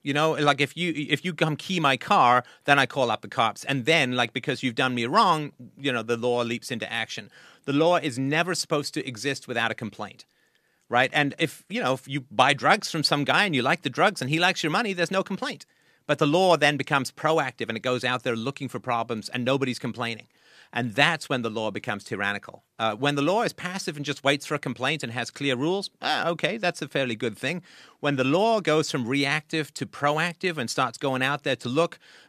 You know, like if you if you come key my car, then I call up the cops. And then like because you've done me wrong, you know, the law leaps into action. The law is never supposed to exist without a complaint. Right. And if you know, if you buy drugs from some guy and you like the drugs and he likes your money, there's no complaint. But the law then becomes proactive and it goes out there looking for problems and nobody's complaining. And that's when the law becomes tyrannical. Uh, when the law is passive and just waits for a complaint and has clear rules, ah, okay, that's a fairly good thing. When the law goes from reactive to proactive and starts going out there to look,